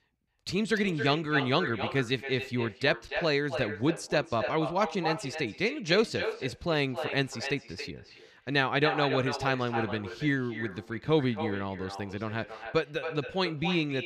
Teams are getting younger and younger because if if your depth players that would step up. I was watching NC State. Daniel Joseph is playing for NC State this year. Now I don't know what his timeline would have been here with the free COVID year and all those things. I don't have, but the the point being